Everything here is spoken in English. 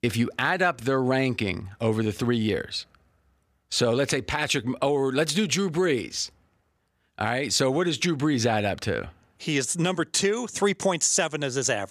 If you add up their ranking over the three years, so let's say Patrick, or let's do Drew Brees. All right, so what does Drew Brees add up to? He is number two, 3.7 is his